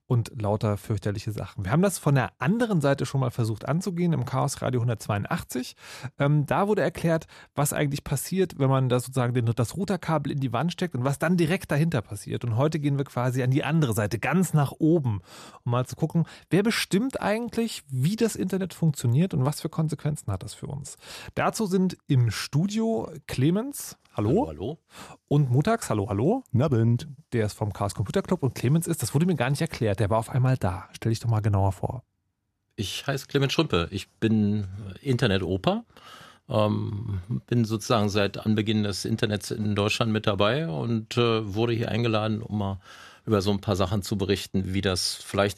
und lauter fürchterliche Sachen. Wir haben das von der anderen Seite schon mal versucht anzugehen, im Chaos Radio 182. Da wurde erklärt, was eigentlich passiert, wenn man das sozusagen das Routerkabel in die Wand steckt und was dann direkt dahinter passiert. Und heute gehen wir quasi an die andere Seite, ganz nach oben, um mal zu gucken, wer bestimmt eigentlich, wie das Internet funktioniert und was für Konsequenzen hat das für uns. Dazu sind im Studio Clemens, hallo, und Mutags hallo, hallo, Montags, hallo, hallo. Na der ist vom Chaos Computer Club und Clemens ist, das wurde mir gar nicht erklärt, der war auf einmal da, stell dich doch mal genauer vor. Ich heiße Clemens Schrümpe, ich bin Internetoper. Ähm, bin sozusagen seit Anbeginn des Internets in Deutschland mit dabei und äh, wurde hier eingeladen um mal über so ein paar Sachen zu berichten, wie das vielleicht,